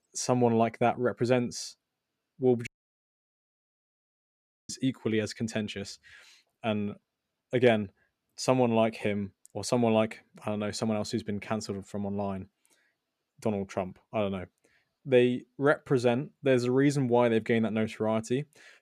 someone like that represents will just is equally as contentious. And again, someone like him or someone like, I don't know, someone else who's been cancelled from online, Donald Trump, I don't know they represent there's a reason why they've gained that notoriety